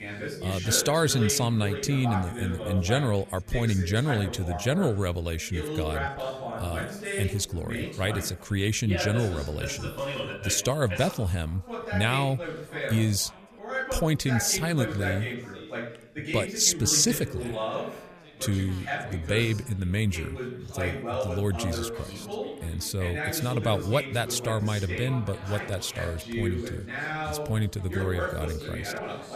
uh, the stars in Psalm 19 and in, the, in, the, in general are pointing generally to the general revelation of God uh, and His glory, right? It's a creation general revelation. The Star of Bethlehem now is pointing silently but specifically to the babe in the manger, the, the Lord Jesus Christ. And so it's not about what that star might have been, but what that star is pointing to. It's pointing to the glory of God in Christ.